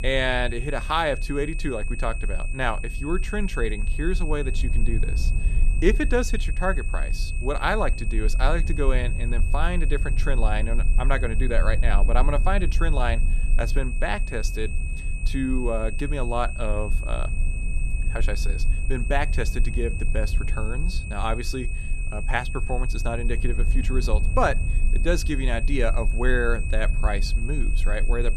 and it hit a high of 282, like we talked about. now, if you were trend trading, here's a way that you can do this. If it does hit your target price, what I like to do is I like to go in and then find a different trend line, and I'm not going to do that right now. But I'm going to find a trend line that's been back tested to uh, give me a lot of uh, how should I say this? Been back tested to give the best returns. Now, obviously. Uh, past performance is not indicative of future results but it does give you an idea of where that price moves right where the